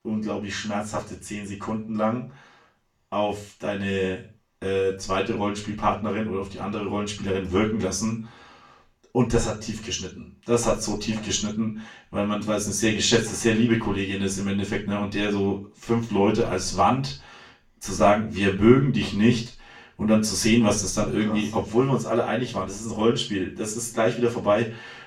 unglaublich schmerzhafte zehn Sekunden lang auf deine äh, zweite Rollenspielpartnerin oder auf die andere Rollenspielerin wirken lassen. Und das hat tief geschnitten. Das hat so tief geschnitten, weil man weiß, eine sehr geschätzte, sehr liebe Kollegin ist im Endeffekt. Ne? Und der so fünf Leute als Wand zu sagen, wir mögen dich nicht, und dann zu sehen, was das dann das irgendwie, klassisch. obwohl wir uns alle einig waren. Das ist ein Rollenspiel. Das ist gleich wieder vorbei.